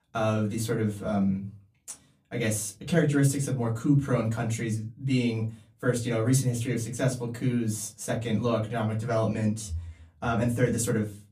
of these sort of um, I guess characteristics of more coup-prone countries being first you know a recent history of successful coups, second low economic development, um, and third the sort of